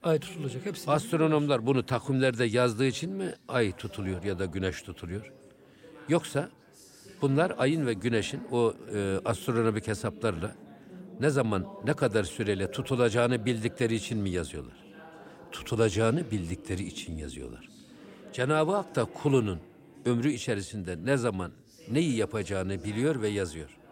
Ay tutulacak hepsi. Astronomlar yani. bunu takvimlerde yazdığı için mi ay tutuluyor ya da güneş tutuluyor? Yoksa Bunlar ayın ve güneşin o e, astronomik hesaplarla ne zaman, ne kadar süreyle tutulacağını bildikleri için mi yazıyorlar? Tutulacağını bildikleri için yazıyorlar. Cenab-ı Hak da kulunun ömrü içerisinde ne zaman, neyi yapacağını biliyor ve yazıyor.